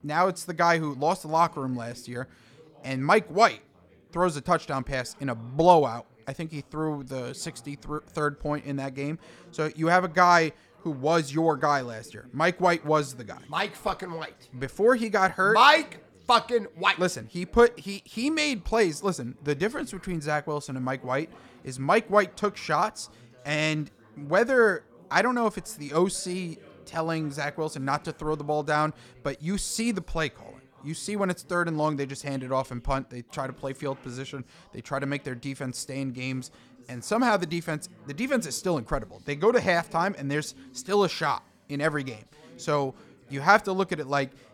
now it's the guy who lost the locker room last year and mike white throws a touchdown pass in a blowout i think he threw the 63rd point in that game so you have a guy who was your guy last year mike white was the guy mike fucking white before he got hurt mike fucking white listen he put he he made plays listen the difference between zach wilson and mike white is mike white took shots and whether i don't know if it's the oc telling zach wilson not to throw the ball down but you see the play calling you see, when it's third and long, they just hand it off and punt. They try to play field position. They try to make their defense stay in games. And somehow the defense, the defense is still incredible. They go to halftime, and there's still a shot in every game. So you have to look at it like